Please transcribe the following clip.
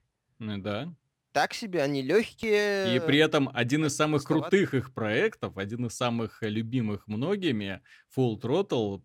да так себе, они легкие. И при этом один из самых оставаться. крутых их проектов, один из самых любимых многими, Full Throttle,